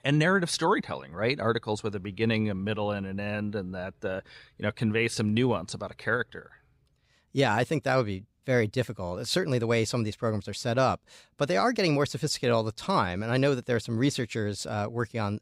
and narrative storytelling right articles with a beginning a middle and an end and that uh, you know convey some nuance about a character yeah i think that would be very difficult. It's certainly the way some of these programs are set up, but they are getting more sophisticated all the time. And I know that there are some researchers uh, working on,